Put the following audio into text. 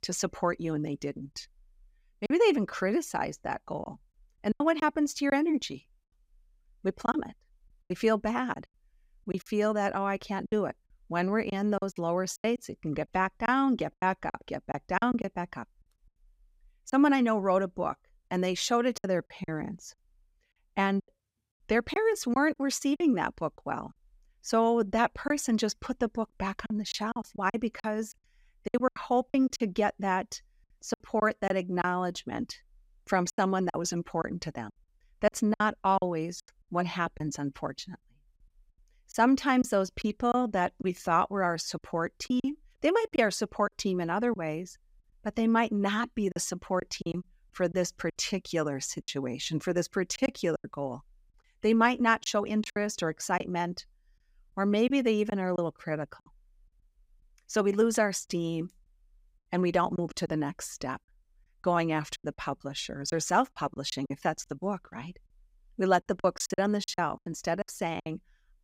to support you and they didn't? Maybe they even criticized that goal. And then what happens to your energy? We plummet. We feel bad. We feel that, oh, I can't do it. When we're in those lower states, it can get back down, get back up, get back down, get back up. Someone I know wrote a book and they showed it to their parents, and their parents weren't receiving that book well. So that person just put the book back on the shelf. Why? Because they were hoping to get that support, that acknowledgement from someone that was important to them. That's not always what happens, unfortunately. Sometimes those people that we thought were our support team, they might be our support team in other ways. But they might not be the support team for this particular situation, for this particular goal. They might not show interest or excitement, or maybe they even are a little critical. So we lose our steam and we don't move to the next step, going after the publishers or self publishing, if that's the book, right? We let the book sit on the shelf instead of saying,